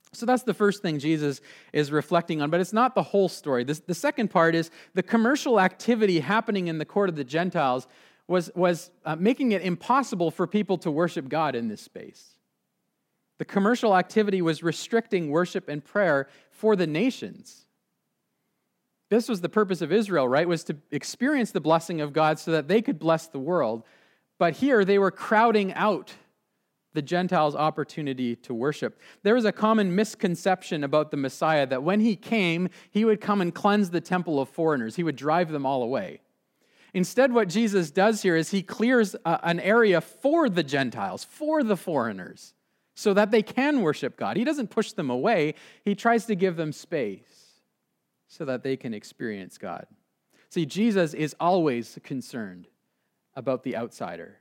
So that's the first thing Jesus is reflecting on, but it's not the whole story. This, the second part is the commercial activity happening in the court of the Gentiles was, was uh, making it impossible for people to worship God in this space. The commercial activity was restricting worship and prayer for the nations. This was the purpose of Israel, right? Was to experience the blessing of God so that they could bless the world. But here they were crowding out the Gentiles' opportunity to worship. There is a common misconception about the Messiah that when he came, he would come and cleanse the temple of foreigners. He would drive them all away. Instead, what Jesus does here is he clears an area for the Gentiles, for the foreigners, so that they can worship God. He doesn't push them away, he tries to give them space. So that they can experience God. See, Jesus is always concerned about the outsider,